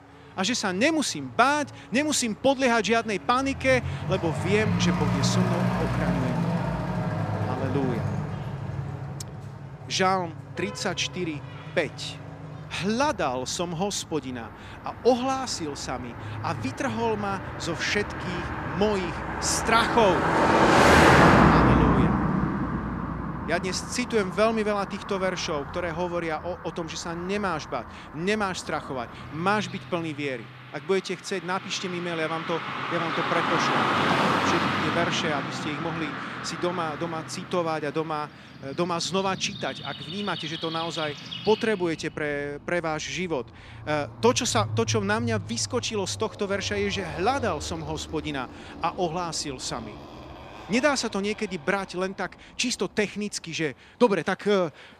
A že sa nemusím báť, nemusím podliehať žiadnej panike, lebo viem, že Boh je so mnou a ochraňuje ma. Halelúja. Žalm 34.5. Hľadal som Hospodina a ohlásil sa mi a vytrhol ma zo všetkých mojich strachov. Halelúja. Ja dnes citujem veľmi veľa týchto veršov, ktoré hovoria o, o tom, že sa nemáš bať, nemáš strachovať, máš byť plný viery. Ak budete chcieť, napíšte mi e-mail, ja vám, to, ja vám to prepošlem. Všetky tie verše, aby ste ich mohli si doma, doma citovať a doma, doma znova čítať. Ak vnímate, že to naozaj potrebujete pre, pre váš život. To čo, sa, to, čo na mňa vyskočilo z tohto verša, je, že hľadal som hospodina a ohlásil sa mi. Nedá sa to niekedy brať len tak čisto technicky, že dobre, tak